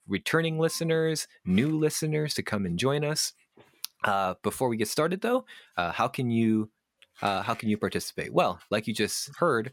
returning listeners new listeners to come and join us uh, before we get started though uh, how can you uh, how can you participate? Well, like you just heard,